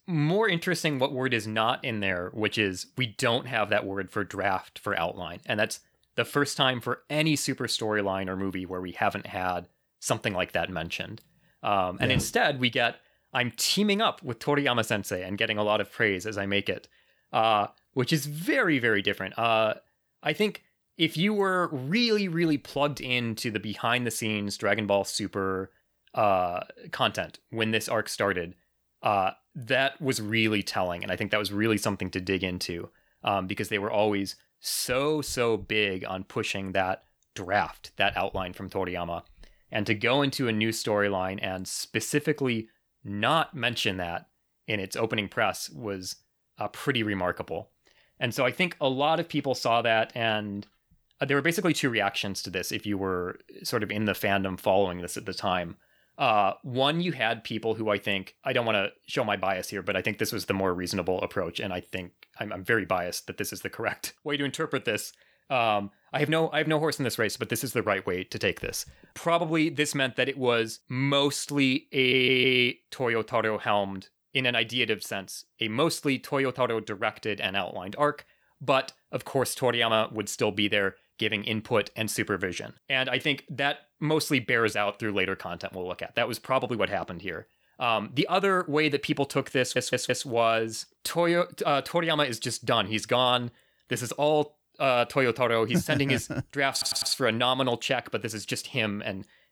more interesting what word is not in there, which is we don't have that word for draft for outline. And that's the first time for any super storyline or movie where we haven't had something like that mentioned. Um, yeah. And instead, we get I'm teaming up with Toriyama sensei and getting a lot of praise as I make it. Uh, which is very, very different. Uh, I think if you were really, really plugged into the behind the scenes Dragon Ball Super uh, content when this arc started, uh, that was really telling. And I think that was really something to dig into um, because they were always so, so big on pushing that draft, that outline from Toriyama. And to go into a new storyline and specifically not mention that in its opening press was uh, pretty remarkable. And so I think a lot of people saw that. And there were basically two reactions to this if you were sort of in the fandom following this at the time. Uh, one, you had people who I think, I don't want to show my bias here, but I think this was the more reasonable approach. And I think I'm, I'm very biased that this is the correct way to interpret this. Um, I, have no, I have no horse in this race, but this is the right way to take this. Probably this meant that it was mostly a Toyotaro helmed, in an ideative sense, a mostly Toyotaro directed and outlined arc. But of course, Toriyama would still be there giving input and supervision. And I think that mostly bears out through later content we'll look at. That was probably what happened here. Um, the other way that people took this was Toyo- uh, Toriyama is just done. He's gone. This is all uh, Toyotaro. He's sending his drafts for a nominal check, but this is just him. And,